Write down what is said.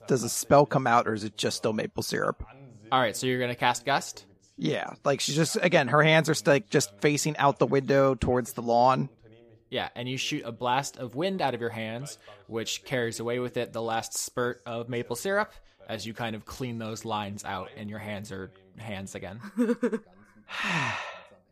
does a spell come out or is it just still maple syrup? All right, so you're going to cast gust. Yeah, like she's just again, her hands are like just facing out the window towards the lawn. Yeah, and you shoot a blast of wind out of your hands, which carries away with it the last spurt of maple syrup as you kind of clean those lines out, and your hands are hands again.